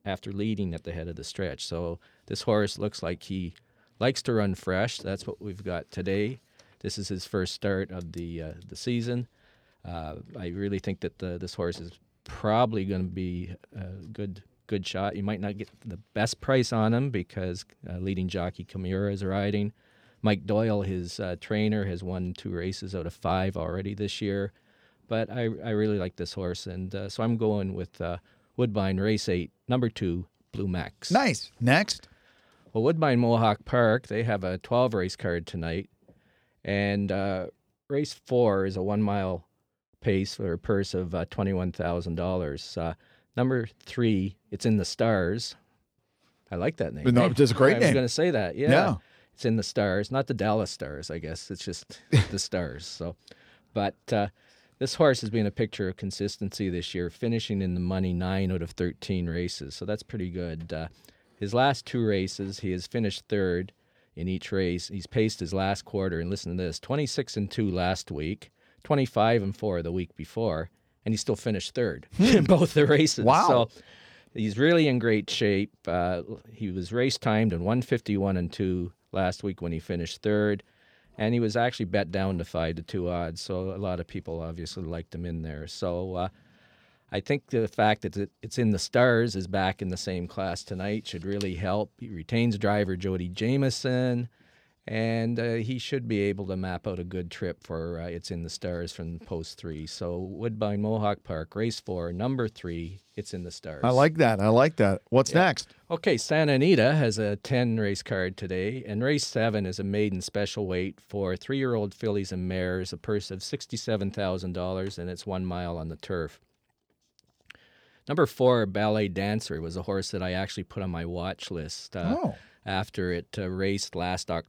after leading at the head of the stretch so this horse looks like he likes to run fresh that's what we've got today this is his first start of the, uh, the season. Uh, I really think that the, this horse is probably going to be a good good shot. You might not get the best price on him because uh, leading jockey Camura is riding. Mike Doyle, his uh, trainer, has won two races out of five already this year. But I, I really like this horse, and uh, so I'm going with uh, Woodbine Race Eight, Number Two, Blue Max. Nice. Next, well, Woodbine Mohawk Park they have a 12 race card tonight. And uh, race four is a one-mile pace or a purse of uh, twenty-one thousand uh, dollars. Number three, it's in the stars. I like that name. No, it's just a great I name. I was going to say that. Yeah, yeah. It's in the stars, not the Dallas Stars. I guess it's just the stars. So, but uh, this horse has been a picture of consistency this year, finishing in the money nine out of thirteen races. So that's pretty good. Uh, his last two races, he has finished third in each race. He's paced his last quarter and listen to this, twenty six and two last week, twenty five and four the week before, and he still finished third in both the races. Wow. So he's really in great shape. Uh, he was race timed in one fifty one and two last week when he finished third. And he was actually bet down to five to two odds. So a lot of people obviously liked him in there. So uh i think the fact that it's in the stars is back in the same class tonight should really help he retains driver jody jameson and uh, he should be able to map out a good trip for uh, it's in the stars from post three so woodbine mohawk park race four number three it's in the stars i like that i like that what's yeah. next okay santa anita has a ten race card today and race seven is a maiden special weight for three-year-old fillies and mares a purse of $67000 and it's one mile on the turf Number four, Ballet Dancer, was a horse that I actually put on my watch list uh, oh. after it uh, raced last